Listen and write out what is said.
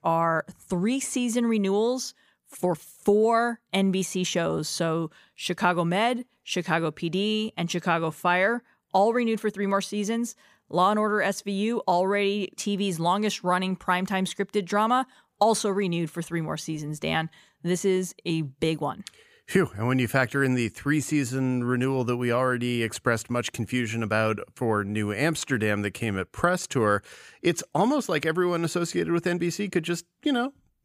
are three-season renewals for four NBC shows. So Chicago Med Chicago PD and Chicago Fire all renewed for three more seasons. Law and Order SVU, already TV's longest-running primetime scripted drama, also renewed for three more seasons. Dan, this is a big one. Phew! And when you factor in the three-season renewal that we already expressed much confusion about for New Amsterdam, that came at press tour, it's almost like everyone associated with NBC could just, you know,